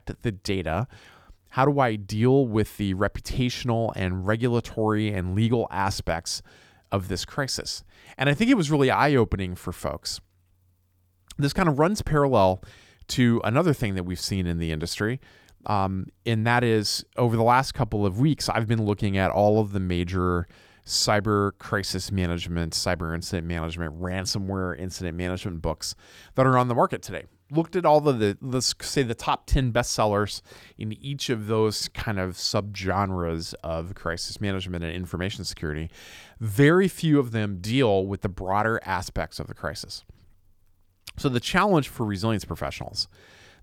the data? How do I deal with the reputational and regulatory and legal aspects of this crisis? And I think it was really eye-opening for folks this kind of runs parallel to another thing that we've seen in the industry, um, and that is over the last couple of weeks, I've been looking at all of the major cyber crisis management, cyber incident management, ransomware incident management books that are on the market today. Looked at all of the, the let's say the top ten bestsellers in each of those kind of subgenres of crisis management and information security. Very few of them deal with the broader aspects of the crisis. So, the challenge for resilience professionals,